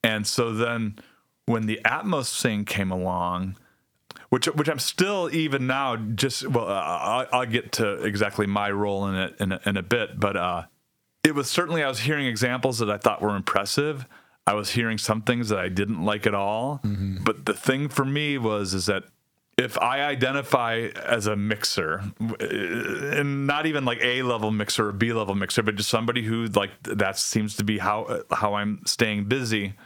and so then when the atmos thing came along, which which I'm still even now just well I, I'll get to exactly my role in it in a, in a bit but uh, it was certainly I was hearing examples that I thought were impressive. I was hearing some things that I didn't like at all mm-hmm. but the thing for me was is that, if i identify as a mixer and not even like a level mixer or b level mixer but just somebody who like that seems to be how how i'm staying busy